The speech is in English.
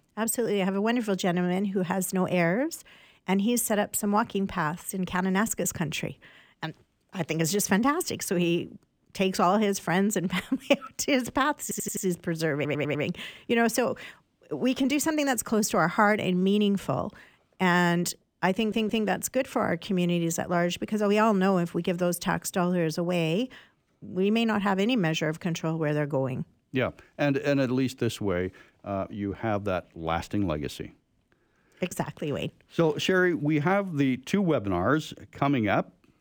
absolutely i have a wonderful gentleman who has no heirs and he's set up some walking paths in kananaskis country and i think it's just fantastic so he takes all his friends and family out to his paths he's preserving you know so we can do something that's close to our heart and meaningful, and I think that's good for our communities at large because we all know if we give those tax dollars away, we may not have any measure of control where they're going. Yeah, and and at least this way, uh, you have that lasting legacy. Exactly, Wayne. So Sherry, we have the two webinars coming up: